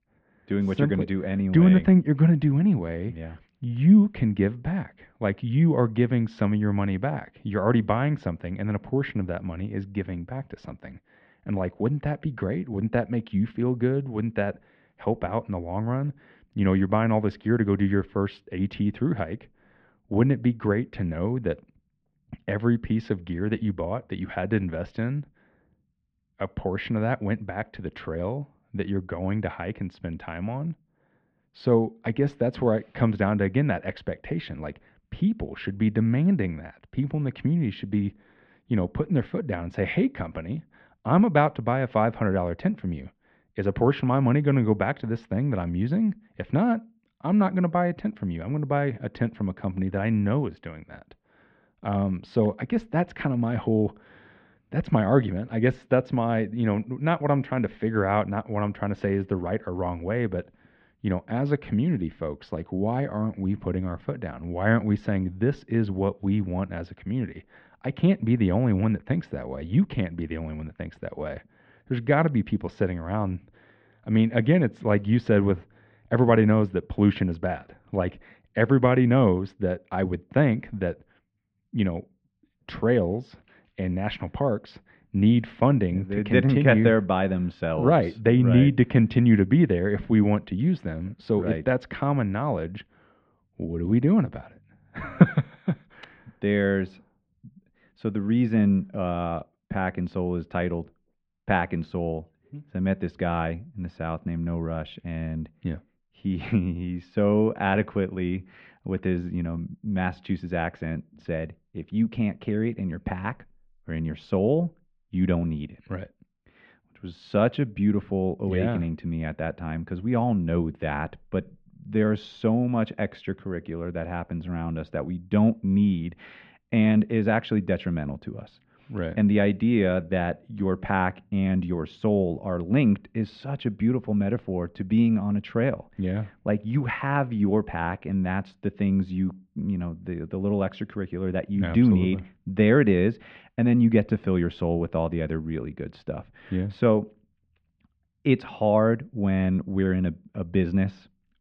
doing what simply, you're going to do anyway, doing the thing you're going to do anyway. Yeah you can give back like you are giving some of your money back you're already buying something and then a portion of that money is giving back to something and like wouldn't that be great wouldn't that make you feel good wouldn't that help out in the long run you know you're buying all this gear to go do your first at through hike wouldn't it be great to know that every piece of gear that you bought that you had to invest in a portion of that went back to the trail that you're going to hike and spend time on so, I guess that's where it comes down to again that expectation. Like people should be demanding that. People in the community should be, you know, putting their foot down and say, "Hey company, I'm about to buy a $500 tent from you. Is a portion of my money going to go back to this thing that I'm using? If not, I'm not going to buy a tent from you. I'm going to buy a tent from a company that I know is doing that." Um so I guess that's kind of my whole that's my argument. I guess that's my, you know, not what I'm trying to figure out, not what I'm trying to say is the right or wrong way, but you know as a community folks like why aren't we putting our foot down why aren't we saying this is what we want as a community i can't be the only one that thinks that way you can't be the only one that thinks that way there's got to be people sitting around i mean again it's like you said with everybody knows that pollution is bad like everybody knows that i would think that you know trails and national parks Need funding yeah, they to continue. Didn't get there by themselves, right? They right. need to continue to be there if we want to use them. So right. if that's common knowledge, what are we doing about it? There's so the reason uh, pack and soul is titled pack and soul. Mm-hmm. So I met this guy in the south named No Rush, and yeah, he he so adequately with his you know Massachusetts accent said, if you can't carry it in your pack or in your soul you don't need it. Right. Which was such a beautiful awakening yeah. to me at that time because we all know that, but there's so much extracurricular that happens around us that we don't need and is actually detrimental to us. Right. And the idea that your pack and your soul are linked is such a beautiful metaphor to being on a trail. Yeah. Like you have your pack and that's the things you you know, the the little extracurricular that you Absolutely. do need. There it is. And then you get to fill your soul with all the other really good stuff. Yeah. So it's hard when we're in a, a business